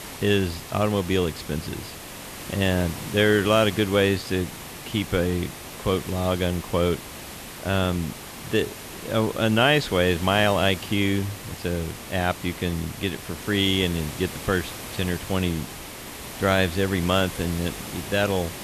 is automobile expenses and there are a lot of good ways to keep a quote log unquote um the a, a nice way is mile i.q it's a app you can get it for free and get the first 10 or 20 drives every month and it, that'll